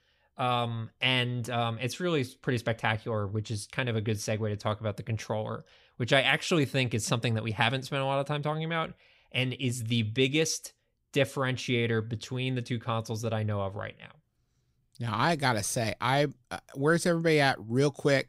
hmm. um and um it's really pretty spectacular which is kind of a good segue to talk about the controller which i actually think is something that we haven't spent a lot of time talking about and is the biggest differentiator between the two consoles that i know of right now now I got to say I uh, where's everybody at real quick